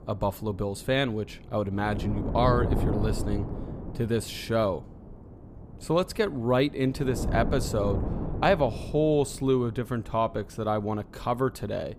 a Buffalo Bills fan, which I would imagine you are if you're listening to this show. So let's get right into this episode. I have a whole slew of different topics that I want to cover today.